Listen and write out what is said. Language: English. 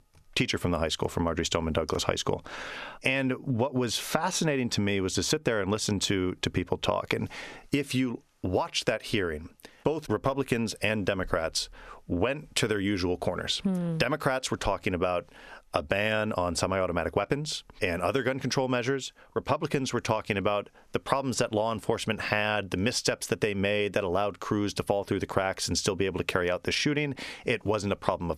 teacher from the high school from Marjorie Stoneman Douglas High School. And what was fascinating to me was to sit there and listen to, to people talk. And if you watch that hearing, both Republicans and Democrats went to their usual corners. Mm. Democrats were talking about a ban on semi-automatic weapons and other gun control measures. Republicans were talking about the problems that law enforcement had, the missteps that they made that allowed crews to fall through the cracks and still be able to carry out the shooting. It wasn't a problem